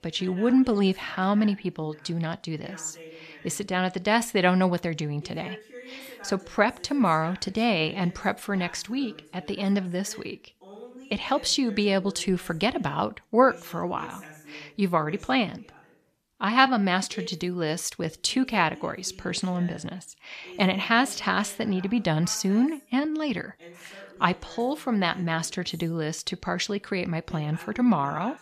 but you wouldn't believe how many people do not do this. They sit down at the desk, they don't know what they're doing today. So prep tomorrow today and prep for next week at the end of this week. It helps you be able to forget about work for a while. You've already planned. I have a master to do list with two categories personal and business, and it has tasks that need to be done soon and later. I pull from that master to do list to partially create my plan for tomorrow